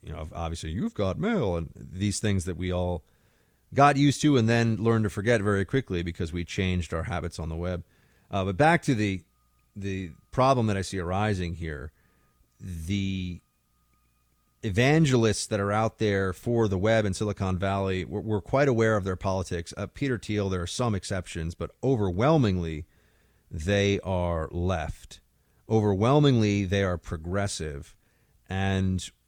you know, obviously you've got mail, and these things that we all got used to, and then learned to forget very quickly because we changed our habits on the web. Uh, but back to the the problem that I see arising here, the. Evangelists that are out there for the web in Silicon Valley, were are quite aware of their politics. Uh, Peter Thiel, there are some exceptions, but overwhelmingly, they are left. Overwhelmingly, they are progressive, and